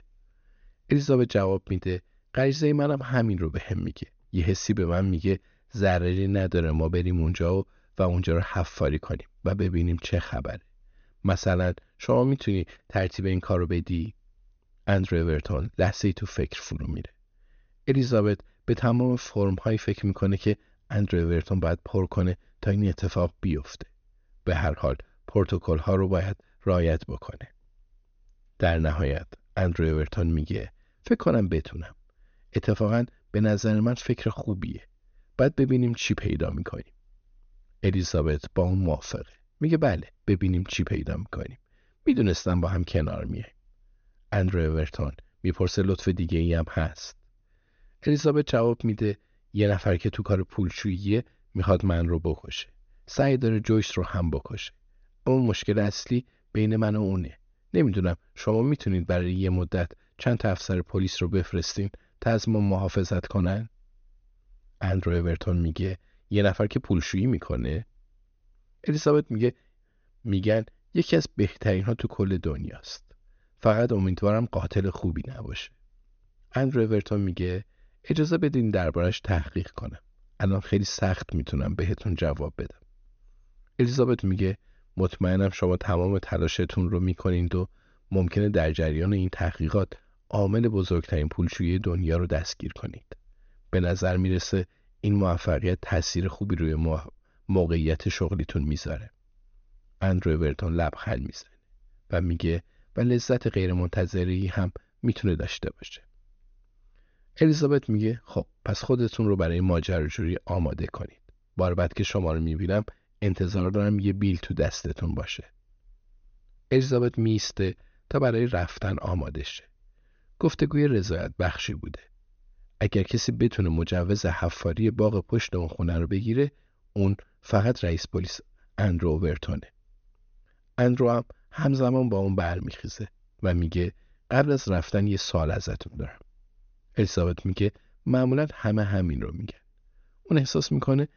الیزابت جواب میده قریزه منم همین رو به هم میگه یه حسی به من میگه ضرری نداره ما بریم اونجا و, و اونجا رو حفاری کنیم و ببینیم چه خبره مثلا شما میتونی ترتیب این کار بدی اندرو ورتون ای تو فکر فرو میره الیزابت به تمام فرم فکر میکنه که اندرو ورتون باید پر کنه تا این اتفاق بیفته به هر حال پروتکل ها رو باید رایت بکنه در نهایت اندرو ورتون میگه فکر کنم بتونم اتفاقا به نظر من فکر خوبیه بعد ببینیم چی پیدا میکنیم الیزابت با اون موافقه میگه بله ببینیم چی پیدا میکنیم میدونستم با هم کنار میاد. اندرو اورتون میپرسه لطف دیگه ای هم هست الیزابت جواب میده یه نفر که تو کار پولشوییه میخواد من رو بکشه سعی داره جویس رو هم بکشه اون مشکل اصلی بین من و اونه نمیدونم شما میتونید برای یه مدت چند تا افسر پلیس رو بفرستین تا از محافظت کنن اندرو اورتون میگه یه نفر که پولشویی میکنه الیزابت میگه میگن یکی از بهترین ها تو کل دنیاست فقط امیدوارم قاتل خوبی نباشه. اندرو ورتون میگه اجازه بدین دربارش تحقیق کنم. الان خیلی سخت میتونم بهتون جواب بدم. الیزابت میگه مطمئنم شما تمام تلاشتون رو میکنین و ممکنه در جریان این تحقیقات عامل بزرگترین پولشویی دنیا رو دستگیر کنید. به نظر میرسه این موفقیت تاثیر خوبی روی موقعیت شغلیتون میذاره. اندرو ورتون لبخند میزنه و میگه و لذت غیر منتظری هم میتونه داشته باشه. الیزابت میگه خب پس خودتون رو برای ماجر جوری آماده کنید. بار بعد که شما رو میبینم انتظار دارم یه بیل تو دستتون باشه. الیزابت میسته تا برای رفتن آماده شه. گفتگوی رضایت بخشی بوده. اگر کسی بتونه مجوز حفاری باغ پشت اون خونه رو بگیره اون فقط رئیس پلیس اندرو ورتون اندرو هم همزمان با اون برمیخیزه و میگه قبل از رفتن یه سال ازتون دارم. الیزابت میگه معمولا همه همین رو میگه اون احساس میکنه